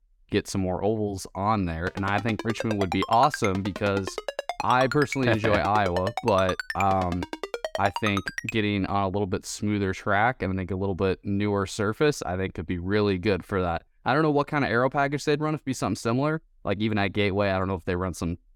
get some more ovals on there. And I think Richmond would be awesome because I personally enjoy Iowa, but, um, I think getting on a little bit smoother track and I think a little bit newer surface, I think could be really good for that. I don't know what kind of aero package they'd run. if it'd be something similar. Like even at Gateway, I don't know if they run some